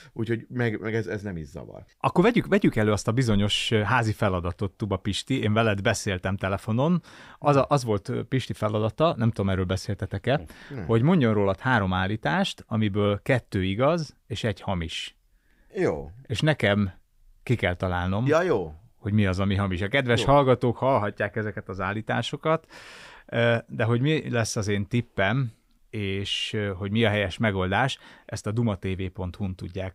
Úgyhogy meg, meg ez, ez nem is zavar. Akkor vegyük, vegyük elő azt a bizonyos házi feladatot, Tuba Pisti. Én veled beszéltem telefonon. Az, a, az volt Pisti feladata, nem tudom, erről beszéltetek-e, ne. hogy mondjon rólat három állítást, amiből kettő igaz és egy hamis. Jó. És nekem ki kell találnom. Ja, jó. Hogy mi az, ami hamis. A kedves jó. hallgatók hallhatják ezeket az állításokat, de hogy mi lesz az én tippem, és hogy mi a helyes megoldás, ezt a dumatv.hu-n tudják